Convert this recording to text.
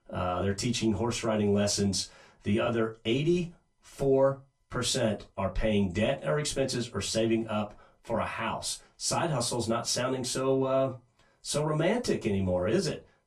they're teaching horse riding lessons. The other eighty four percent are paying debt or expenses or saving up. For a house. Side hustle's not sounding so uh, so romantic anymore, is it?